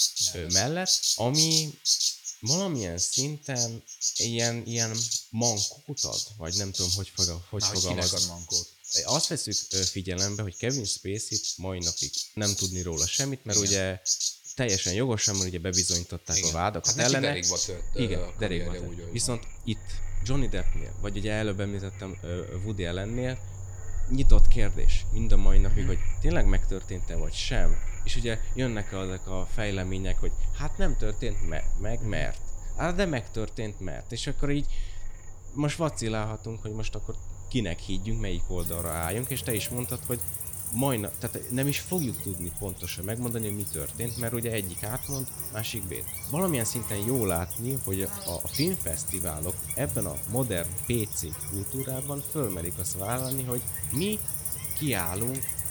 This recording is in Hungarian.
mellett, mellett ami valamilyen szinten ilyen, ilyen mankót ad, vagy nem tudom, hogy fog Hogy, Há, hogy mankót? Azt veszük figyelembe, hogy Kevin Spacey-t mai napig nem tudni róla semmit, mert Igen. ugye teljesen jogosan, mert ugye bebizonyították a vádakat ellenek. Hát neki derékba tölt a kamerére, tört. Úgy, Viszont jól. itt Johnny Deppnél, vagy ugye előbb említettem Woody ellennél, nyitott kérdés mind a mai napig, mm-hmm. hogy tényleg megtörtént-e vagy sem? És ugye jönnek azok a fejlemények, hogy hát nem történt me- meg, mm-hmm. mert. Á, de megtörtént, mert. És akkor így most vacillálhatunk, hogy most akkor kinek higgyünk, melyik oldalra álljunk, és te is mondtad, hogy Majna, tehát nem is fogjuk tudni pontosan megmondani, hogy mi történt, mert ugye egyik átmond, másik bét. Valamilyen szinten jó látni, hogy a, a filmfesztiválok ebben a modern PC kultúrában fölmerik azt vállalni, hogy mi kiállunk